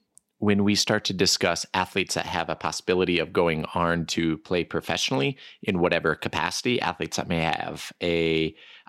when we start to discuss athletes that have a possibility of going on to play professionally in whatever capacity. Athletes that may have a